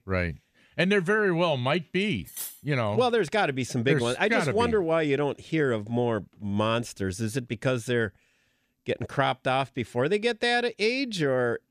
right and there very well might be you know well there's got to be some big there's ones i just wonder be. why you don't hear of more monsters is it because they're Getting cropped off before they get that age, or